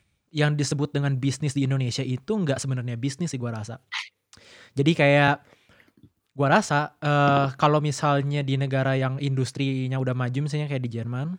yang disebut dengan bisnis di Indonesia itu nggak sebenarnya bisnis sih gua rasa. Jadi kayak gua rasa uh, kalau misalnya di negara yang industrinya udah maju misalnya kayak di Jerman,